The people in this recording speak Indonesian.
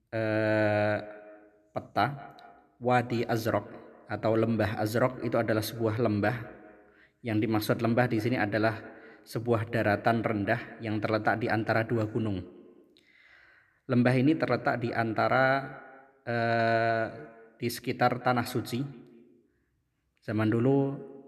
e, peta Wadi Azraq atau Lembah Azraq itu adalah sebuah lembah. Yang dimaksud lembah di sini adalah sebuah daratan rendah yang terletak di antara dua gunung. Lembah ini terletak di antara e, di sekitar Tanah Suci. Zaman dulu